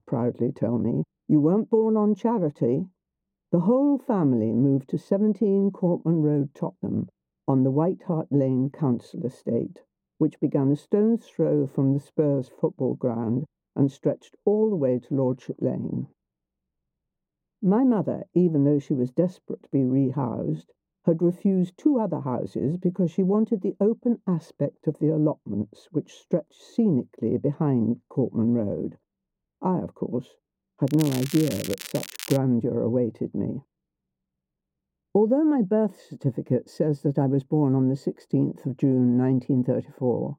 proudly tell me you weren't born on charity the whole family moved to seventeen courtman road tottenham on the white hart lane council estate which began a stone's throw from the spurs football ground and stretched all the way to lordship lane. my mother even though she was desperate to be rehoused had refused two other houses because she wanted the open aspect of the allotments which stretched scenically behind courtman road i of course had no idea that such grandeur awaited me although my birth certificate says that i was born on the 16th of june 1934